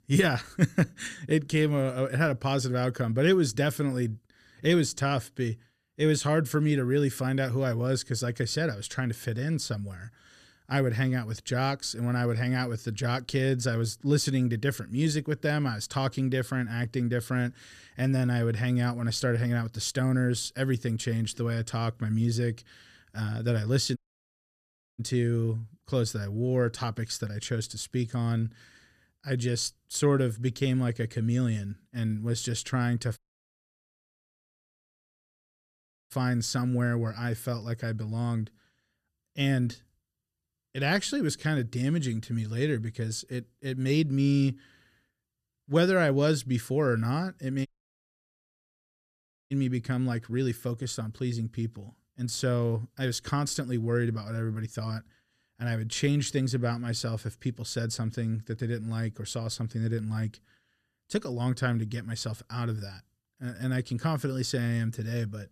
Yeah. it came, a, it had a positive outcome, but it was definitely. It was tough be it was hard for me to really find out who I was because like I said I was trying to fit in somewhere. I would hang out with Jocks and when I would hang out with the jock kids I was listening to different music with them. I was talking different, acting different and then I would hang out when I started hanging out with the stoners everything changed the way I talk my music uh, that I listened to, clothes that I wore, topics that I chose to speak on i just sort of became like a chameleon and was just trying to find somewhere where i felt like i belonged and it actually was kind of damaging to me later because it, it made me whether i was before or not it made me become like really focused on pleasing people and so i was constantly worried about what everybody thought and i would change things about myself if people said something that they didn't like or saw something they didn't like it took a long time to get myself out of that and I can confidently say I am today, but